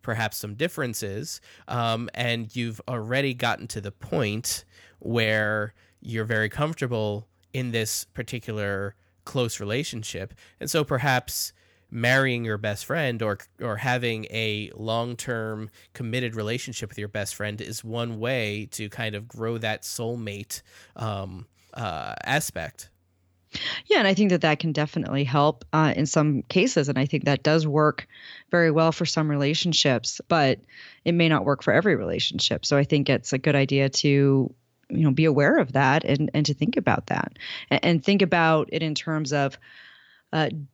perhaps some differences. Um, and you've already gotten to the point where you're very comfortable in this particular close relationship. And so perhaps marrying your best friend or, or having a long term committed relationship with your best friend is one way to kind of grow that soulmate um, uh, aspect yeah and I think that that can definitely help uh, in some cases. And I think that does work very well for some relationships, but it may not work for every relationship. So I think it's a good idea to you know be aware of that and and to think about that and, and think about it in terms of uh,